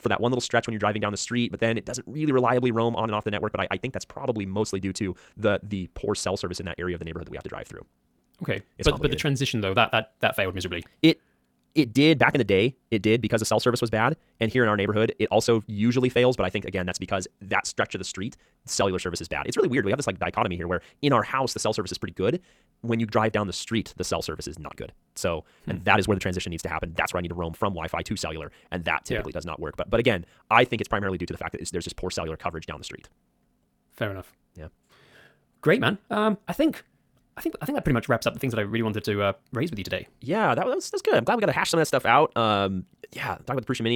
for that one little stretch when you're driving down the street but then it doesn't really reliably roam on and off the network but i, I think that's probably mostly due to the the poor cell service in that area of the neighborhood that we have to drive through okay but, but the transition though that that that failed miserably. It it did back in the day, it did because the cell service was bad. And here in our neighborhood, it also usually fails. But I think again, that's because that stretch of the street, cellular service is bad. It's really weird. We have this like dichotomy here where in our house the cell service is pretty good. When you drive down the street, the cell service is not good. So hmm. and that is where the transition needs to happen. That's where I need to roam from Wi-Fi to cellular and that typically yeah. does not work but but again i think it's primarily due to the fact that it's, there's just poor cellular coverage down the street fair enough yeah great man Um, i think i think i think that pretty much wraps up the things that i really wanted to uh, raise with you today yeah that was, that was good i'm glad we got to hash some of that stuff out um, yeah talking about the prusha